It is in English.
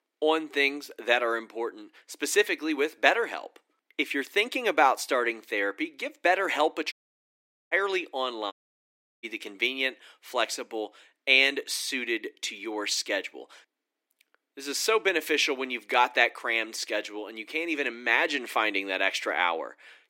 on things that are important, specifically with BetterHelp. If you're thinking about starting therapy, give BetterHelp a try. entirely online, be the convenient, flexible, and suited to your schedule. This is so beneficial when you've got that crammed schedule and you can't even imagine finding that extra hour.